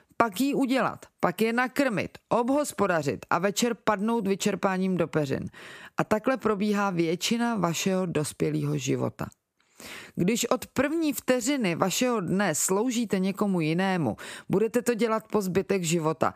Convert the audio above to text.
pak ji udělat, pak je nakrmit, obhospodařit a večer padnout vyčerpáním do peřin. A takhle probíhá většina vašeho dospělého života. Když od první vteřiny vašeho dne sloužíte někomu jinému, budete to dělat po zbytek života,